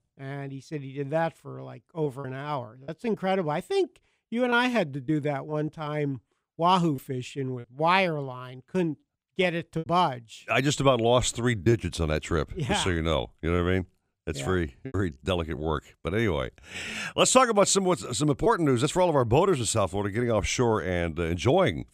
and he said he did that for like over an hour that's incredible i think you and i had to do that one time wahoo fishing with wire line couldn't get it to budge i just about lost three digits on that trip yeah. just so you know you know what i mean it's yeah. very, very delicate work. But anyway, let's talk about some some important news. That's for all of our boaters in South Florida getting offshore and uh, enjoying